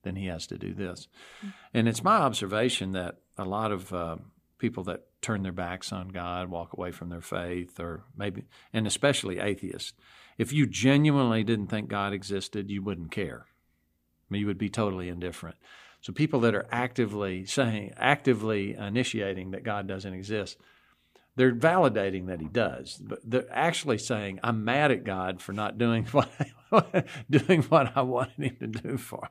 then he has to do this. Hmm. And it's my observation that a lot of uh, people that turn their backs on God, walk away from their faith, or maybe and especially atheists, if you genuinely didn't think God existed, you wouldn't care. I mean you would be totally indifferent. So people that are actively saying, actively initiating that God doesn't exist, they're validating that He does, but they're actually saying, "I'm mad at God for not doing what doing what I wanted Him to do for,